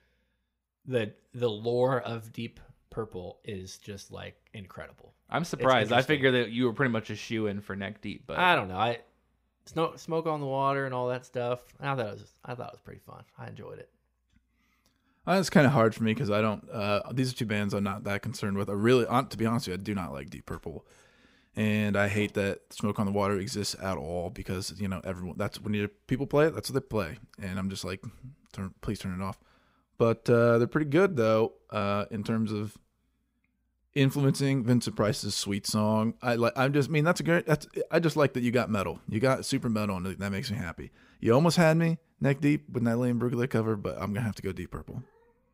that the lore of Deep. Purple is just like incredible. I'm surprised. I figure that you were pretty much a shoe in for neck deep, but I don't know. I not smoke on the water and all that stuff. I thought it was I thought it was pretty fun. I enjoyed it. It's kinda of hard for me because I don't uh these are two bands I'm not that concerned with. I really to be honest with you, I do not like Deep Purple. And I hate that Smoke on the Water exists at all because you know everyone that's when you, people play it, that's what they play. And I'm just like, turn please turn it off. But uh, they're pretty good though uh, in terms of influencing Vincent Price's sweet song I I'm just I mean that's a great that's I just like that you got metal you got super metal and that makes me happy You almost had me neck deep with Natalie and Briggerley cover but I'm gonna have to go deep purple